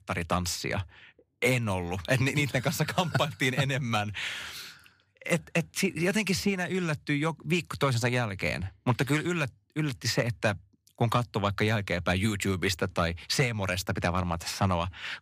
en ollut. Et niiden kanssa kamppailtiin enemmän. Et, et, jotenkin siinä yllättyi jo viikko toisensa jälkeen. Mutta kyllä yllät, yllätti se, että kun katsoo vaikka jälkeenpäin YouTubesta tai Seemoresta, pitää varmaan tässä sanoa